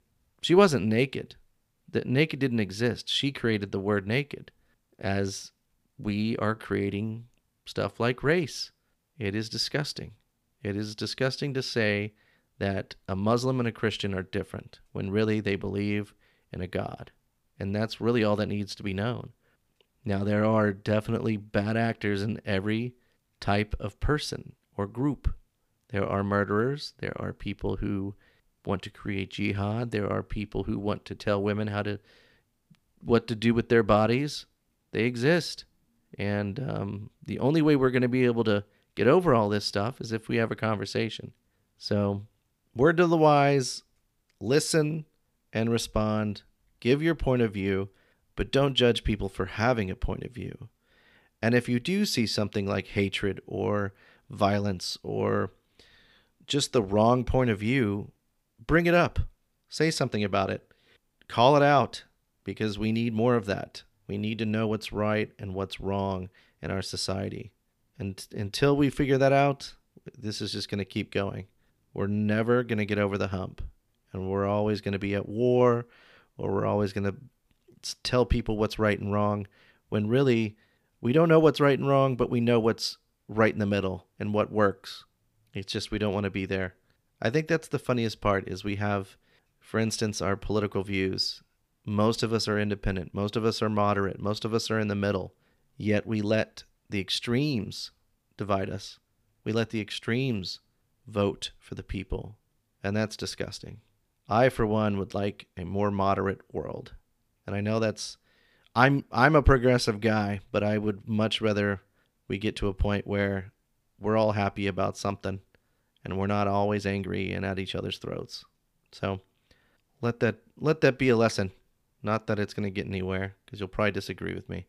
she wasn't naked that naked didn't exist she created the word naked as we are creating stuff like race. It is disgusting. It is disgusting to say that a Muslim and a Christian are different when really they believe in a god. And that's really all that needs to be known. Now there are definitely bad actors in every type of person or group. There are murderers, there are people who want to create jihad, there are people who want to tell women how to what to do with their bodies. They exist. And um, the only way we're going to be able to get over all this stuff is if we have a conversation. So, word to the wise listen and respond. Give your point of view, but don't judge people for having a point of view. And if you do see something like hatred or violence or just the wrong point of view, bring it up. Say something about it. Call it out because we need more of that we need to know what's right and what's wrong in our society and until we figure that out this is just going to keep going we're never going to get over the hump and we're always going to be at war or we're always going to tell people what's right and wrong when really we don't know what's right and wrong but we know what's right in the middle and what works it's just we don't want to be there i think that's the funniest part is we have for instance our political views most of us are independent. Most of us are moderate. Most of us are in the middle. Yet we let the extremes divide us. We let the extremes vote for the people. And that's disgusting. I, for one, would like a more moderate world. And I know that's, I'm, I'm a progressive guy, but I would much rather we get to a point where we're all happy about something and we're not always angry and at each other's throats. So let that, let that be a lesson not that it's going to get anywhere cuz you'll probably disagree with me